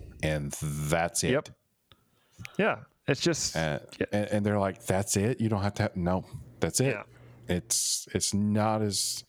and that's it. Yep. Yeah, it's just, and, yeah. and they're like, that's it. You don't have to have no. That's it. Yeah. It's it's not as